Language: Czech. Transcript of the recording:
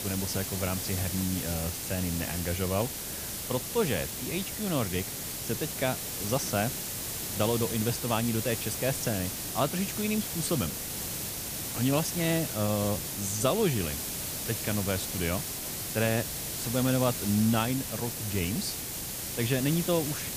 nebo se jako v rámci herní uh, scény neangažoval. Protože THQ Nordic se teďka zase dalo do investování do té české scény, ale trošičku jiným způsobem. Oni vlastně uh, založili teďka nové studio, které se bude jmenovat Nine Rock Games. Takže není to už